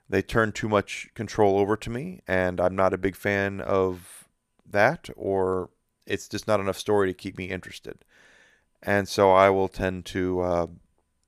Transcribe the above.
they turn too much control over to me, and I'm not a big fan of that, or it's just not enough story to keep me interested. And so I will tend to